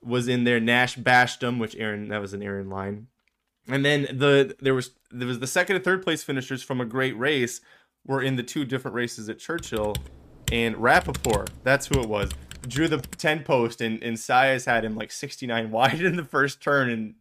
was in there. Nash bashed him, which Aaron—that was an Aaron line. And then the there was there was the second and third place finishers from a great race were in the two different races at Churchill, and Rappaport—that's who it was drew the 10 post and and Sia's had him like 69 wide in the first turn.